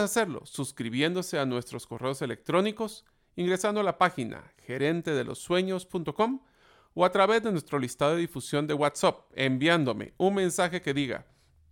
hacerlo suscribiéndose a nuestros correos electrónicos, ingresando a la página los sueños.com o a través de nuestro listado de difusión de WhatsApp, enviándome un mensaje que diga,